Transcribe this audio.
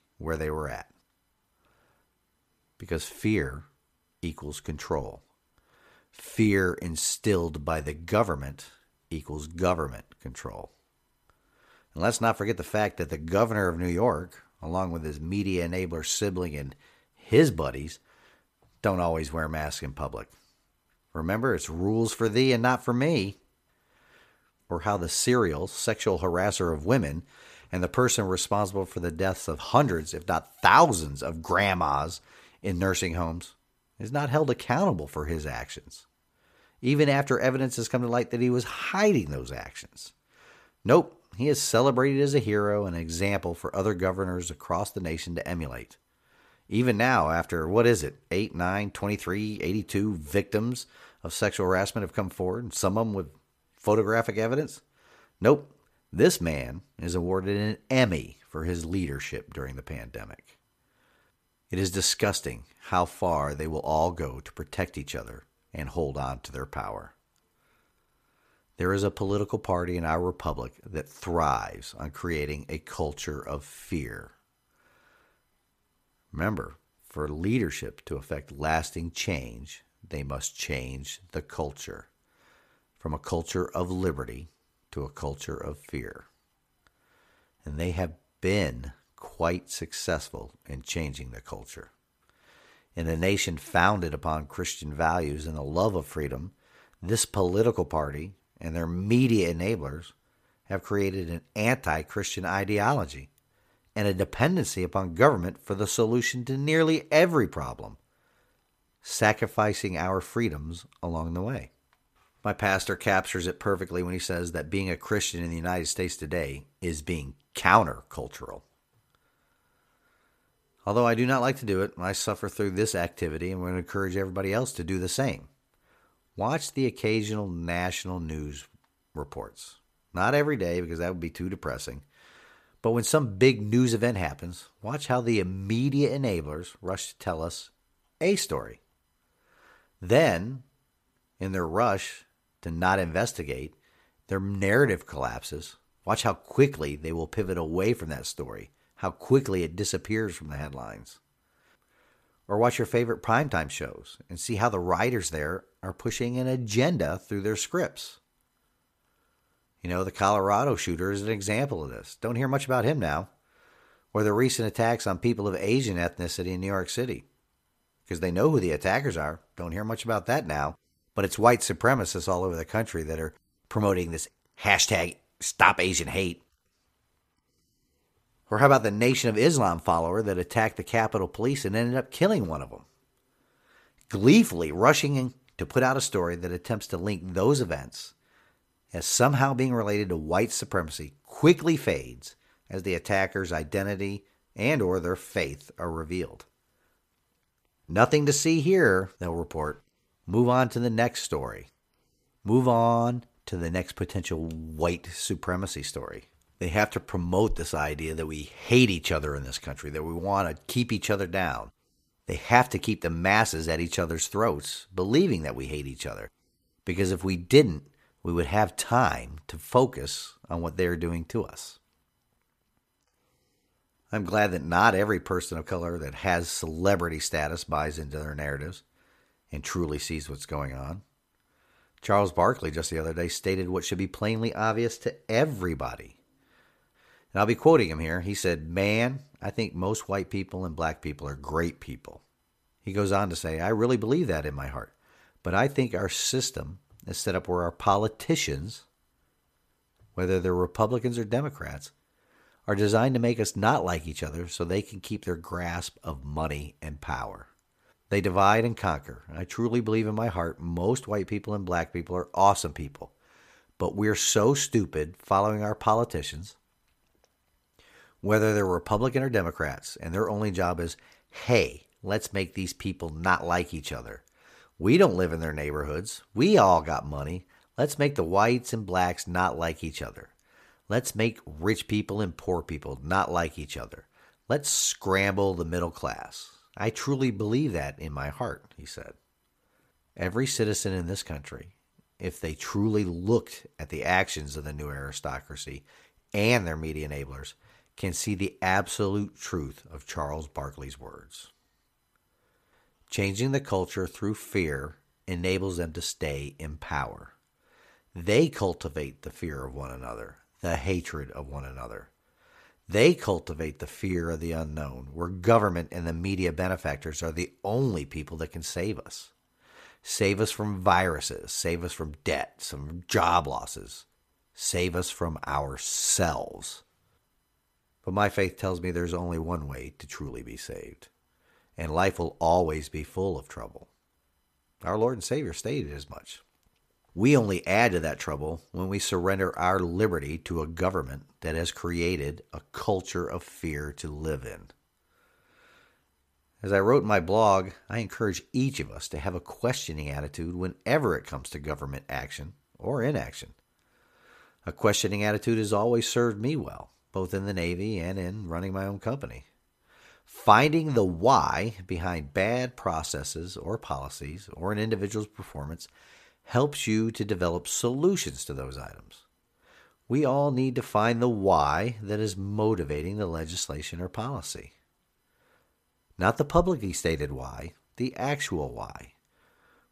where they were at. Because fear equals control. Fear instilled by the government equals government control. And let's not forget the fact that the governor of New York, along with his media enabler sibling and his buddies, don't always wear masks in public. Remember, it's rules for thee and not for me. Or how the serial sexual harasser of women and the person responsible for the deaths of hundreds, if not thousands, of grandmas in nursing homes. Is not held accountable for his actions. Even after evidence has come to light that he was hiding those actions. Nope, he is celebrated as a hero and an example for other governors across the nation to emulate. Even now, after what is it, eight, nine, twenty-three, eighty-two victims of sexual harassment have come forward, and some of them with photographic evidence? Nope. This man is awarded an Emmy for his leadership during the pandemic it is disgusting how far they will all go to protect each other and hold on to their power there is a political party in our republic that thrives on creating a culture of fear remember for leadership to effect lasting change they must change the culture from a culture of liberty to a culture of fear and they have been Quite successful in changing the culture. In a nation founded upon Christian values and a love of freedom, this political party and their media enablers have created an anti Christian ideology and a dependency upon government for the solution to nearly every problem, sacrificing our freedoms along the way. My pastor captures it perfectly when he says that being a Christian in the United States today is being counter cultural. Although I do not like to do it, I suffer through this activity and we going to encourage everybody else to do the same. Watch the occasional national news reports. Not every day because that would be too depressing, but when some big news event happens, watch how the immediate enablers rush to tell us a story. Then, in their rush to not investigate, their narrative collapses. Watch how quickly they will pivot away from that story. How quickly it disappears from the headlines. Or watch your favorite primetime shows and see how the writers there are pushing an agenda through their scripts. You know, the Colorado shooter is an example of this. Don't hear much about him now. Or the recent attacks on people of Asian ethnicity in New York City, because they know who the attackers are. Don't hear much about that now. But it's white supremacists all over the country that are promoting this hashtag stop Asian hate. Or how about the Nation of Islam follower that attacked the Capitol Police and ended up killing one of them? Gleefully rushing in to put out a story that attempts to link those events as somehow being related to white supremacy quickly fades as the attacker's identity and or their faith are revealed. Nothing to see here, they'll report. Move on to the next story. Move on to the next potential white supremacy story. They have to promote this idea that we hate each other in this country, that we want to keep each other down. They have to keep the masses at each other's throats believing that we hate each other. Because if we didn't, we would have time to focus on what they're doing to us. I'm glad that not every person of color that has celebrity status buys into their narratives and truly sees what's going on. Charles Barkley just the other day stated what should be plainly obvious to everybody. And I'll be quoting him here. He said, Man, I think most white people and black people are great people. He goes on to say, I really believe that in my heart. But I think our system is set up where our politicians, whether they're Republicans or Democrats, are designed to make us not like each other so they can keep their grasp of money and power. They divide and conquer. And I truly believe in my heart most white people and black people are awesome people. But we're so stupid following our politicians. Whether they're Republican or Democrats, and their only job is, hey, let's make these people not like each other. We don't live in their neighborhoods. We all got money. Let's make the whites and blacks not like each other. Let's make rich people and poor people not like each other. Let's scramble the middle class. I truly believe that in my heart, he said. Every citizen in this country, if they truly looked at the actions of the new aristocracy and their media enablers, can see the absolute truth of charles barkley's words changing the culture through fear enables them to stay in power they cultivate the fear of one another the hatred of one another they cultivate the fear of the unknown where government and the media benefactors are the only people that can save us save us from viruses save us from debt from job losses save us from ourselves but my faith tells me there's only one way to truly be saved, and life will always be full of trouble. Our Lord and Savior stated as much. We only add to that trouble when we surrender our liberty to a government that has created a culture of fear to live in. As I wrote in my blog, I encourage each of us to have a questioning attitude whenever it comes to government action or inaction. A questioning attitude has always served me well. Both in the Navy and in running my own company. Finding the why behind bad processes or policies or an individual's performance helps you to develop solutions to those items. We all need to find the why that is motivating the legislation or policy. Not the publicly stated why, the actual why.